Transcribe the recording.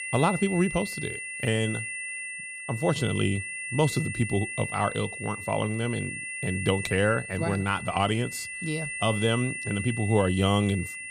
a lot of people reposted it and unfortunately most of the people of our ilk weren't following them and, and don't care and right. we're not the audience yeah. of them and the people who are young and